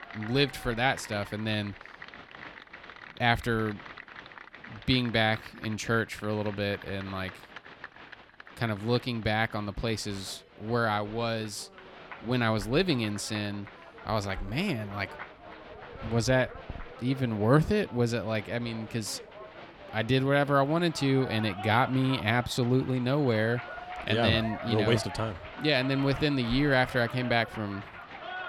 lived for that stuff, and then after being back in church for a little bit and like kind of looking back on the places where i was when i was living in sin i was like man like was that even worth it was it like i mean because i did whatever i wanted to and it got me absolutely nowhere and yeah, then you know a waste of time yeah and then within the year after i came back from